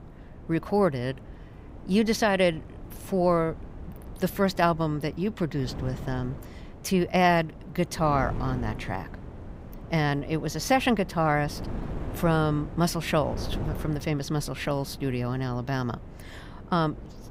recorded, you decided for the first album that you produced with them to add guitar on that track. And it was a session guitarist from Muscle Shoals, from the famous Muscle Shoals studio in Alabama. Um,